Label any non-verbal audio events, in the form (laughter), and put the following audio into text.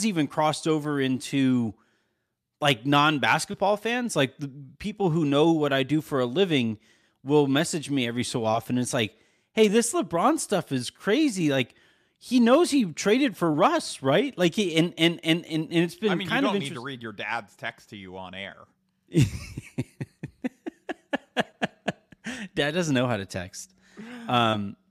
even crossed over into like non basketball fans. Like the people who know what I do for a living will message me every so often. And it's like, hey, this LeBron stuff is crazy. Like he knows he traded for Russ, right? Like he and and and and it's been kind of I mean, you don't need inter- to read your dad's text to you on air. (laughs) Dad doesn't know how to text. Um